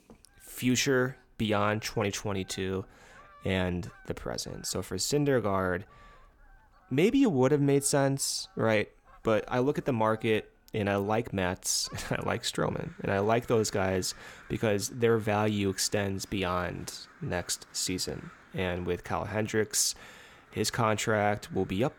future beyond 2022 and the present. So for Cinder maybe it would have made sense, right? But I look at the market and I like Mets. and I like Strowman and I like those guys because their value extends beyond next season. And with Kyle Hendricks, his contract will be up